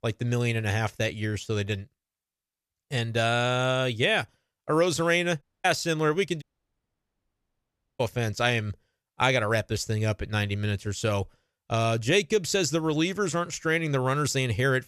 like the million and a half that year, so they didn't. And uh, yeah, a Arena. yeah, similar. We can do No offense, I am I gotta wrap this thing up at ninety minutes or so. Uh, Jacob says the relievers aren't straining the runners they inherit